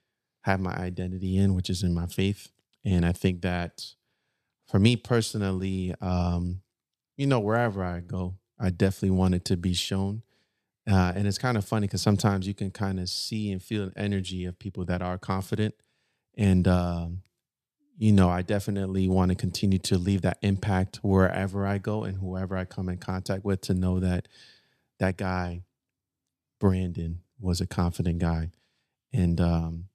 have my identity in which is in my faith and i think that for me personally um you know wherever i go i definitely want it to be shown uh and it's kind of funny cuz sometimes you can kind of see and feel the energy of people that are confident and um you know, I definitely want to continue to leave that impact wherever I go and whoever I come in contact with to know that that guy, Brandon, was a confident guy. And um,